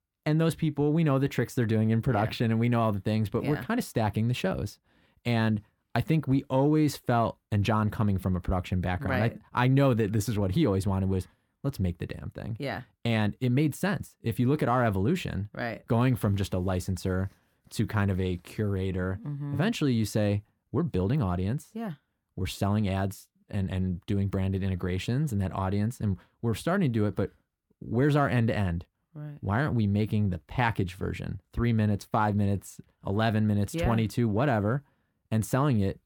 And those people, we know the tricks they're doing in production, yeah. and we know all the things, but yeah. we're kind of stacking the shows. And I think we always felt, and John, coming from a production background, right. I, I know that this is what he always wanted was, let's make the damn thing. Yeah. And it made sense if you look at our evolution, right? Going from just a licensor to kind of a curator. Mm-hmm. Eventually, you say we're building audience. Yeah. We're selling ads and and doing branded integrations and in that audience, and we're starting to do it. But where's our end to end? Right. Why aren't we making the package version, 3 minutes, 5 minutes, 11 minutes, yeah. 22 whatever and selling it